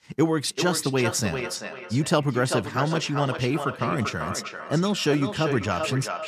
It works just the way it sounds. You tell Progressive how much you want to pay for car insurance, and they'll show you coverage options